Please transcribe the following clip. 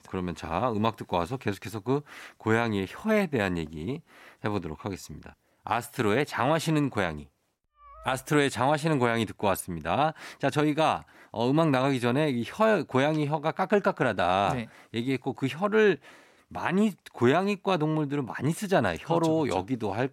그러면 자 음악 듣고 와서 계속해서 그 고양이의 혀에 대한 얘기 해보도록 하겠습니다. 아스트로의 장화 신은 고양이. 아스트로의 장화시는 고양이 듣고 왔습니다. 자 저희가 어 음악 나가기 전에 이혀 고양이 혀가 까끌까끌하다 네. 얘기했고 그 혀를 많이 고양이과 동물들은 많이 쓰잖아요. 혀로 그렇죠, 그렇죠. 여기도